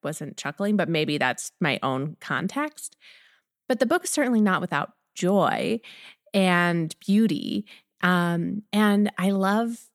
wasn't chuckling, but maybe that's my own context. But the book is certainly not without joy and beauty. Um, and I love